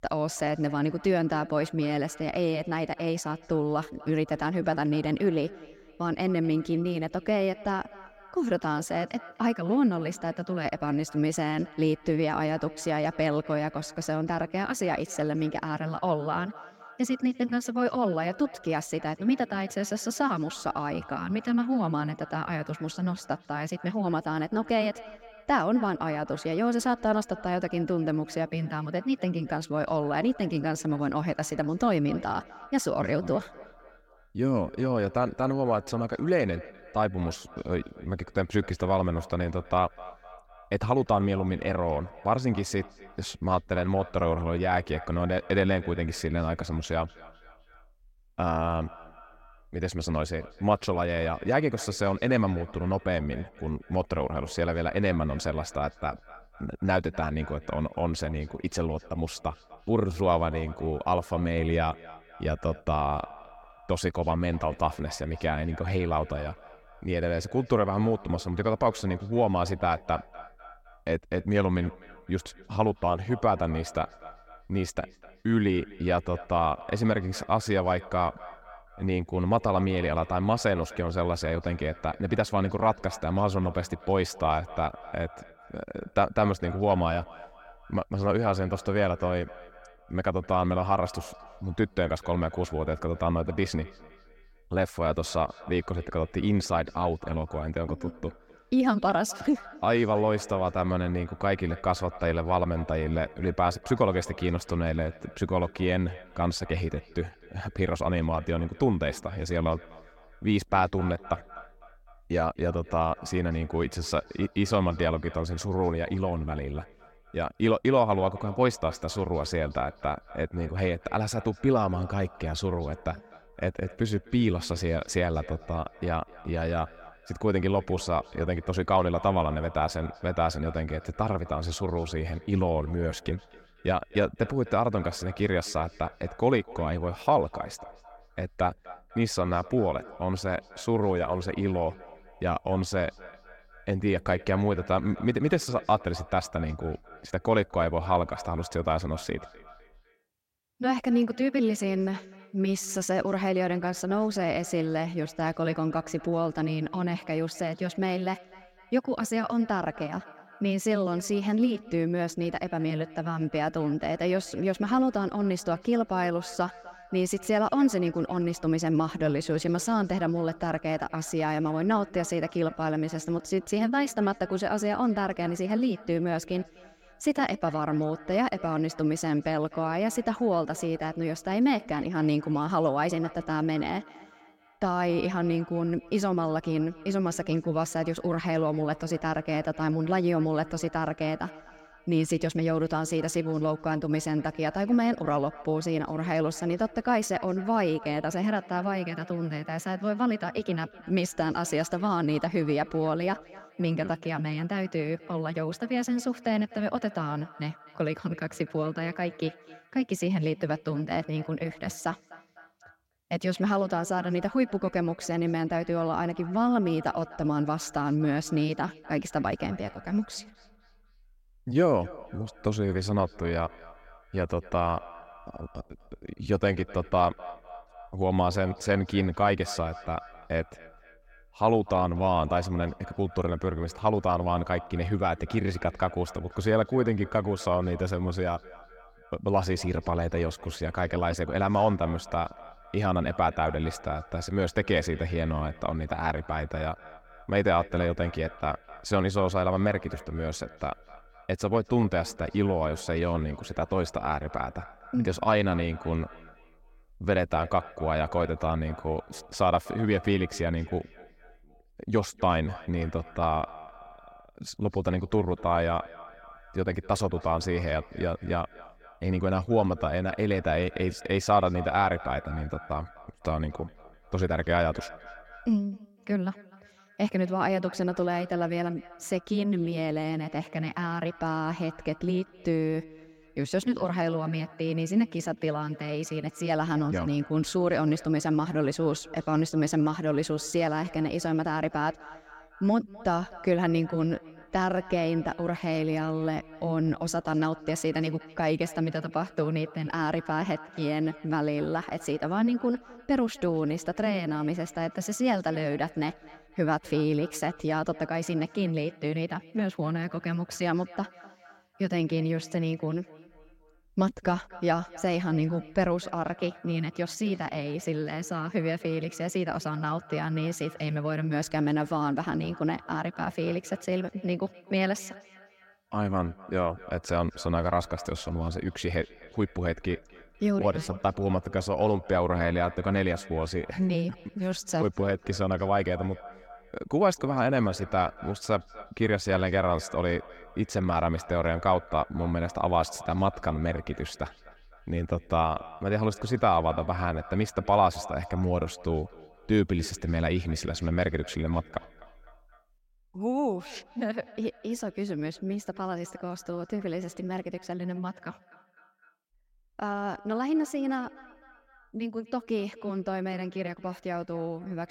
ole se, että ne vaan niin kuin työntää pois mielestä ja ei, että näitä ei saa tulla, yritetään hypätä niiden yli, vaan ennemminkin niin, että okei, että kohdataan se, että, että aika luonnollista, että tulee epäonnistumiseen liittyviä ajatuksia ja pelkoja, koska se on tärkeä asia itselle, minkä äärellä ollaan. Ja sitten niiden kanssa voi olla ja tutkia sitä, että no mitä tämä itse asiassa saa aikaan, mitä mä huomaan, että tämä ajatus musta nostattaa. Ja sitten me huomataan, että no okei, että tämä on vain ajatus, ja joo, se saattaa nostattaa jotakin tuntemuksia pintaan, mutta että niidenkin kanssa voi olla, ja niidenkin kanssa mä voin ohjata sitä mun toimintaa ja suoriutua. Joo, joo, ja tämän, tämän huomaa, että se on aika yleinen, taipumus, mäkin kuten psyykkistä valmennusta, niin tota, että halutaan mieluummin eroon. Varsinkin sit, jos mä ajattelen moottoriurheilun jääkiekko, ne on edelleen kuitenkin silleen aika semmosia, mitä miten mä sanoisin, macholajeja. Jääkiekossa se on enemmän muuttunut nopeammin kuin moottoriurheilussa. Siellä vielä enemmän on sellaista, että näytetään, niin kuin, että on, on se niin kuin itseluottamusta, pursuava niin ja, ja tota, tosi kova mental toughness ja mikä ei niin kuin heilauta. Ja, niin edelleen. Se kulttuuri on vähän muuttumassa, mutta joka tapauksessa niin kuin huomaa sitä, että et, et mieluummin just halutaan hypätä niistä, niistä yli. Ja tota, esimerkiksi asia vaikka niin kuin matala mieliala tai masennuskin on sellaisia jotenkin, että ne pitäisi vaan niin ratkaista ja mahdollisimman nopeasti poistaa. Että, et, tä, tämmöistä niin huomaa. Ja mä, mä sanon yhä asian tuosta vielä. Toi, me katsotaan, meillä on harrastus mun tyttöjen kanssa kolme ja kuusi vuotta, että katsotaan noita Disney, Leffoja tuossa viikko sitten katsottiin Inside out elokuva, en tiedä, onko tuttu. Mm, ihan paras. Aivan loistava tämmöinen niin kaikille kasvattajille, valmentajille, ylipäänsä psykologisesti kiinnostuneille, että psykologien kanssa kehitetty piirrosanimaatio niin tunteista. ja Siellä on viisi päätunnetta ja, ja tota, siinä niin kuin itse asiassa isomman dialogit on sen surun ja ilon välillä. Ja ilo, ilo haluaa koko ajan poistaa sitä surua sieltä, että että, niin kuin, hei, että älä sä pilaamaan kaikkea surua, että et, et pysyy piilossa sie, siellä tota, ja, ja, ja sitten kuitenkin lopussa jotenkin tosi kaunilla tavalla ne vetää sen, vetää sen jotenkin, että se tarvitaan se suru siihen iloon myöskin. Ja, ja te puhuitte Arton kanssa siinä kirjassa, että et kolikkoa ei voi halkaista. Että missä on nämä puolet? On se suru ja on se ilo ja on se en tiedä kaikkea muita. Miten sä ajattelisit tästä, niin kuin sitä kolikkoa ei voi halkaista? Haluaisitko jotain sanoa siitä? No ehkä niin kuin tyypillisin... Missä se urheilijoiden kanssa nousee esille, jos tämä kolikon kaksi puolta, niin on ehkä just se, että jos meille joku asia on tärkeä, niin silloin siihen liittyy myös niitä epämiellyttävämpiä tunteita. Jos, jos me halutaan onnistua kilpailussa, niin sit siellä on se niin onnistumisen mahdollisuus, ja mä saan tehdä mulle tärkeitä asiaa ja mä voin nauttia siitä kilpailemisesta, mutta sit siihen väistämättä, kun se asia on tärkeä, niin siihen liittyy myöskin. Sitä epävarmuutta ja epäonnistumisen pelkoa ja sitä huolta siitä, että no jos tämä ei mehkään ihan niin kuin mä haluaisin, että tämä menee. Tai ihan niin kuin isommassakin kuvassa, että jos urheilu on mulle tosi tärkeää tai mun laji on mulle tosi tärkeää, niin sitten jos me joudutaan siitä sivuun loukkaantumisen takia tai kun meidän ura loppuu siinä urheilussa, niin totta kai se on vaikeaa. Se herättää vaikeita tunteita ja sä et voi valita ikinä mistään asiasta, vaan niitä hyviä puolia. Minkä takia meidän täytyy olla joustavia sen suhteen, että me otetaan ne kolikon kaksi puolta ja kaikki, kaikki siihen liittyvät tunteet niin kuin yhdessä. Et jos me halutaan saada niitä huippukokemuksia, niin meidän täytyy olla ainakin valmiita ottamaan vastaan myös niitä kaikista vaikeimpia kokemuksia. Joo, minusta tosi hyvin sanottu. Ja, ja tota, jotenkin tota, huomaa sen, senkin kaikessa, että et, halutaan vaan, tai semmoinen ehkä kulttuurinen pyrkimys, että halutaan vaan kaikki ne hyvät ja kirsikat kakusta, mutta kun siellä kuitenkin kakussa on niitä semmoisia lasisirpaleita joskus ja kaikenlaisia, kun elämä on tämmöistä ihanan epätäydellistä, että se myös tekee siitä hienoa, että on niitä ääripäitä. Ja mä itse ajattelen jotenkin, että se on iso osa elämän merkitystä myös, että, että sä voi tuntea sitä iloa, jos ei ole niin kuin sitä toista ääripäätä. Mm. Jos aina niin kuin vedetään kakkua ja koitetaan niin saada hyviä fiiliksiä, niin kuin jostain, niin tota, lopulta niin kuin turrutaan ja jotenkin tasotutaan siihen ja, ja, ja ei niin kuin enää huomata, ei enää eletä, ei, ei, ei saada niitä ääripäitä, niin tota, tämä on niin kuin tosi tärkeä ajatus. Mm, kyllä. Ehkä nyt vaan ajatuksena tulee itsellä vielä sekin mieleen, että ehkä ne ääripää hetket liittyy jos nyt urheilua miettii, niin sinne kisatilanteisiin, että siellähän on se niin kuin suuri onnistumisen mahdollisuus, epäonnistumisen mahdollisuus, siellä ehkä ne isoimmat ääripäät, mutta kyllähän niin kuin tärkeintä urheilijalle on osata nauttia siitä niin kuin kaikesta, mitä tapahtuu niiden ääripäähetkien välillä, että siitä vaan niin kuin treenaamisesta, että se sieltä löydät ne hyvät fiilikset ja totta kai sinnekin liittyy niitä myös huonoja kokemuksia, mutta Jotenkin just se niin kuin matka ja se ihan niin kuin perusarki, niin että jos siitä ei sille saa hyviä fiiliksiä ja siitä osaa nauttia, niin siitä ei me voida myöskään mennä vaan vähän niin kuin ne ääripääfiilikset niin mielessä. Aivan, joo. Et se, on, se, on, aika raskasti, jos on vaan se yksi he, huippuhetki Juuri vuodessa. tai Tai puhumattakaan, se on olympiaurheilija, että joka neljäs vuosi niin, just se. huippuhetki, se on aika vaikeaa. Mutta kuvaisitko vähän enemmän sitä? minusta sä kirjassa jälleen kerran, sit oli Itsemääräämisteorian kautta mun mielestä avasi sitä matkan merkitystä. Niin tota, mä tiedän, haluaisitko sitä avata vähän, että mistä palasista ehkä muodostuu tyypillisesti meillä ihmisillä sellainen merkityksellinen matka? Uh, iso kysymys. Mistä palasista koostuu tyypillisesti merkityksellinen matka? Uh, no lähinnä siinä... Niin kuin toki kun tuo meidän kirja pohtiautuu